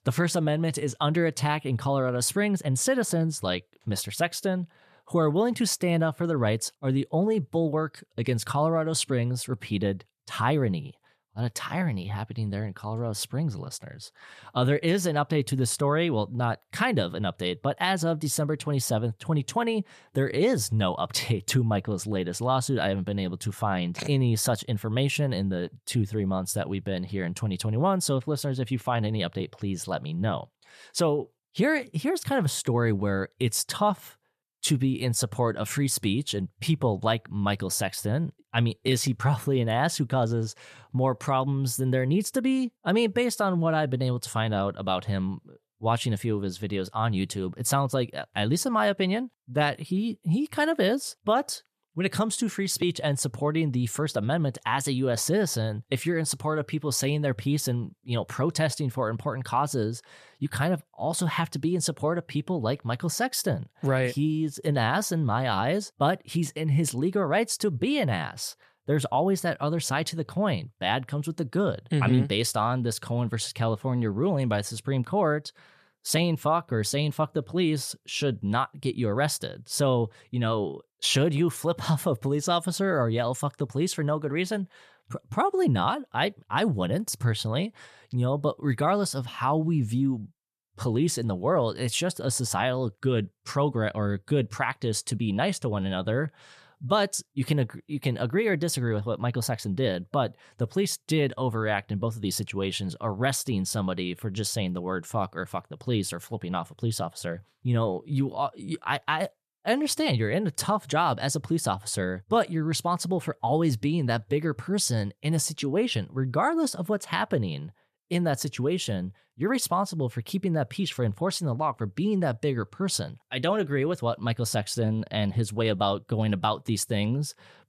The First Amendment is under attack in Colorado Springs, and citizens like Mr. Sexton, who are willing to stand up for the rights, are the only bulwark against Colorado Springs' repeated tyranny a lot of tyranny happening there in colorado springs listeners uh, there is an update to this story well not kind of an update but as of december 27th 2020 there is no update to michael's latest lawsuit i haven't been able to find any such information in the two three months that we've been here in 2021 so if listeners if you find any update please let me know so here here's kind of a story where it's tough to be in support of free speech and people like Michael Sexton I mean is he probably an ass who causes more problems than there needs to be I mean based on what I've been able to find out about him watching a few of his videos on YouTube it sounds like at least in my opinion that he he kind of is but when it comes to free speech and supporting the First Amendment as a U.S. citizen, if you're in support of people saying their piece and you know protesting for important causes, you kind of also have to be in support of people like Michael Sexton. Right, he's an ass in my eyes, but he's in his legal rights to be an ass. There's always that other side to the coin. Bad comes with the good. Mm-hmm. I mean, based on this Cohen versus California ruling by the Supreme Court. Saying fuck or saying fuck the police should not get you arrested. So you know, should you flip off a police officer or yell fuck the police for no good reason? Pr- probably not. I I wouldn't personally. You know, but regardless of how we view police in the world, it's just a societal good progress or good practice to be nice to one another but you can agree, you can agree or disagree with what michael saxon did but the police did overreact in both of these situations arresting somebody for just saying the word fuck or fuck the police or flipping off a police officer you know you, you i i understand you're in a tough job as a police officer but you're responsible for always being that bigger person in a situation regardless of what's happening in that situation, you're responsible for keeping that peace, for enforcing the law, for being that bigger person. I don't agree with what Michael Sexton and his way about going about these things,